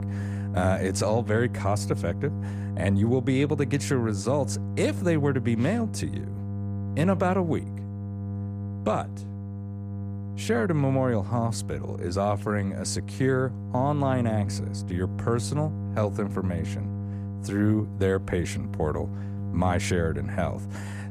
Uh, it's all very cost effective, and you will be able to get your results if they were to be mailed to you in about a week. But Sheridan Memorial Hospital is offering a secure online access to your personal health information through their patient portal. My Sheridan Health,